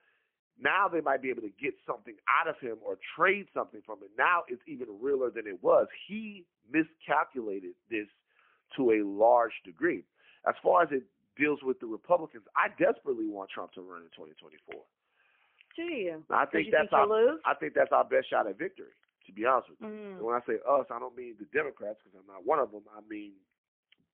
now, they might be able to get something out of him or trade something from it. Now it's even realer than it was. He miscalculated this to a large degree, as far as it deals with the Republicans. I desperately want Trump to run in twenty twenty four. Do you? I think you that's think our. He'll lose? I think that's our best shot at victory. To be honest with you. Mm. And when I say us, I don't mean the Democrats, because I'm not one of them. I mean